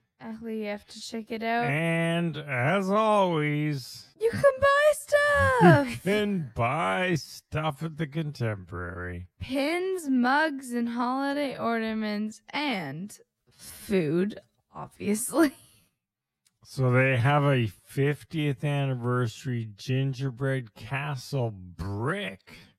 uh, you have to check it out. And as always, you can buy stuff. You can buy stuff at the Contemporary pins, mugs, and holiday ornaments and food, obviously. So they have a 50th anniversary gingerbread castle brick.